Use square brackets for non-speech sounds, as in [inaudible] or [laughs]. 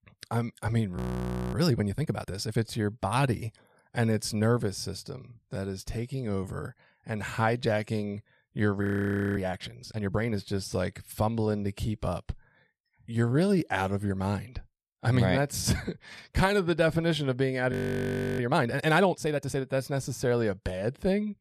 I'm, I mean, really, when you think about this, if it's your body and its nervous system that is taking over and hijacking your reactions and your brain is just like fumbling to keep up. You're really out of your mind. I mean, right. that's [laughs] kind of the definition of being out of your mind. And and I don't say that to say that that's necessarily a bad thing.